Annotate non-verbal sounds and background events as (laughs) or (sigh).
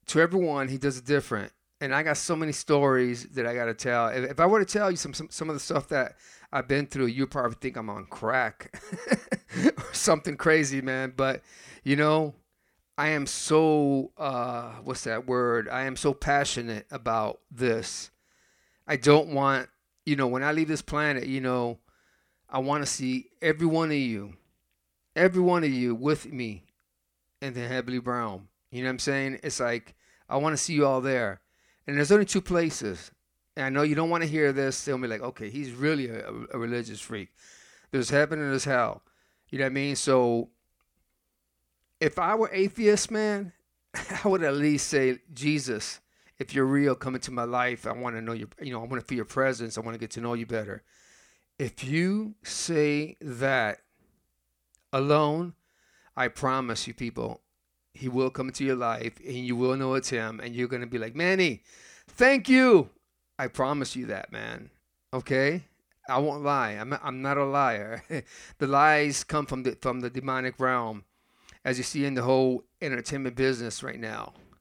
to everyone, he does it different, and I got so many stories that I got to tell. If, if I were to tell you some, some some of the stuff that I've been through, you probably think I'm on crack (laughs) or something crazy, man. But you know. I am so, uh, what's that word? I am so passionate about this. I don't want, you know, when I leave this planet, you know, I want to see every one of you, every one of you with me in the heavenly realm. You know what I'm saying? It's like, I want to see you all there. And there's only two places. And I know you don't want to hear this. They'll be like, okay, he's really a, a religious freak. There's heaven and there's hell. You know what I mean? So, if I were atheist, man, I would at least say Jesus. If you're real, come into my life, I want to know you. You know, I want to feel your presence. I want to get to know you better. If you say that alone, I promise you, people, he will come into your life, and you will know it's him. And you're going to be like Manny. Thank you. I promise you that, man. Okay, I won't lie. I'm, I'm not a liar. (laughs) the lies come from the, from the demonic realm. As you see in the whole entertainment business right now,